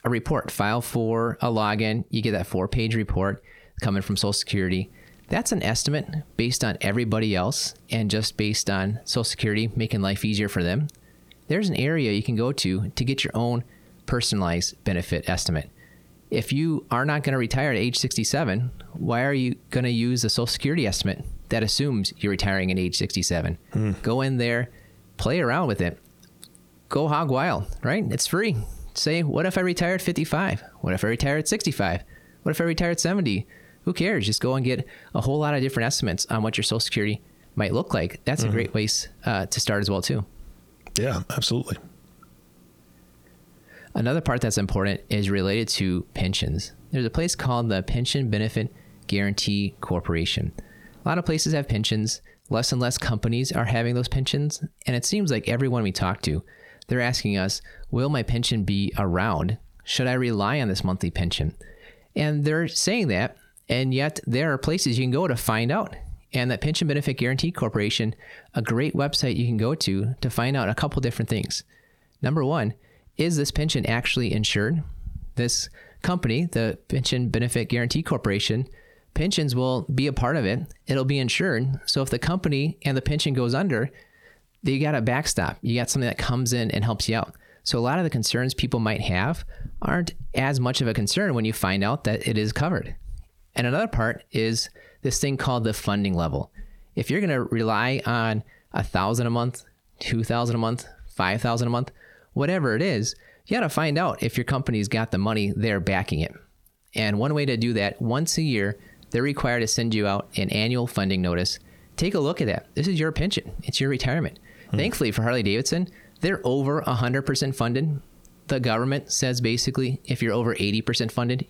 a report, file for a login. You get that four page report coming from Social Security. That's an estimate based on everybody else and just based on Social Security, making life easier for them. There's an area you can go to to get your own personalized benefit estimate. If you are not going to retire at age 67, why are you going to use the Social Security estimate? that assumes you're retiring at age 67 mm. go in there play around with it go hog wild right it's free say what if i retire at 55 what if i retire at 65 what if i retire at 70 who cares just go and get a whole lot of different estimates on what your social security might look like that's a mm-hmm. great place uh, to start as well too yeah absolutely another part that's important is related to pensions there's a place called the pension benefit guarantee corporation a lot of places have pensions. Less and less companies are having those pensions. And it seems like everyone we talk to, they're asking us, will my pension be around? Should I rely on this monthly pension? And they're saying that. And yet, there are places you can go to find out. And that Pension Benefit Guarantee Corporation, a great website you can go to to find out a couple different things. Number one, is this pension actually insured? This company, the Pension Benefit Guarantee Corporation, pensions will be a part of it it'll be insured so if the company and the pension goes under they got a backstop you got something that comes in and helps you out so a lot of the concerns people might have aren't as much of a concern when you find out that it is covered and another part is this thing called the funding level if you're going to rely on a thousand a month two thousand a month five thousand a month whatever it is you got to find out if your company's got the money they're backing it and one way to do that once a year they're required to send you out an annual funding notice. Take a look at that. This is your pension, it's your retirement. Mm-hmm. Thankfully, for Harley Davidson, they're over 100% funded. The government says basically if you're over 80% funded,